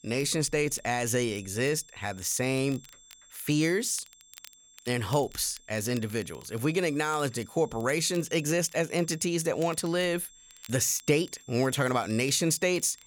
nation states as they exist have the same fears and hopes as individuals. If we can acknowledge that corporations exist as entities that want to live, the state, when we're talking about nation states,